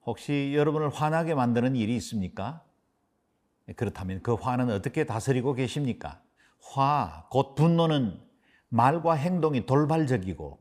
혹시 여러분을 화나게 만드는 일이 있습니까? 그렇다면 그 화는 어떻게 다스리고 계십니까? 화, 곧 분노는 말과 행동이 돌발적이고